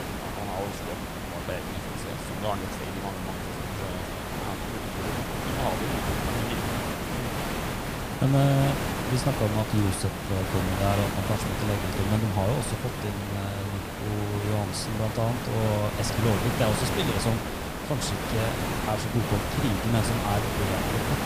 han har skåret mål på egen hånd for oss hele sesongen. Det har han gjort for Id i mange mange sesonger. Så, så, nei, han kunne blitt utrolig god, men du må ha det i hodet, og du må ha liksom ville nok. Mm. Mm. Men eh, vi snakka om at Josef kom inn der, og at man kanskje måtte legge litt om. Men de har jo også fått inn eh, Nico Johansen, blant annet. Og Eskil Lovvik. Det er også spillere som kanskje ikke er så gode på å krige, men som er bedre